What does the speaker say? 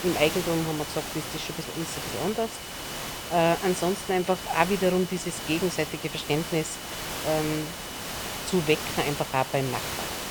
Im Eigentum haben wir gesagt, das ist schon ein bisschen, ist ein bisschen anders. Äh, ansonsten einfach auch wiederum dieses gegenseitige Verständnis. Ähm, zu wecken einfach auch beim Nachbarn.